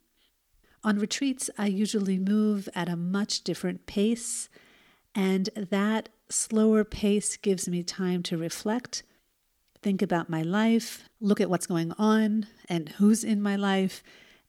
On retreats, I usually move at a much different pace, and that slower pace gives me time to reflect. Think about my life, look at what's going on, and who's in my life,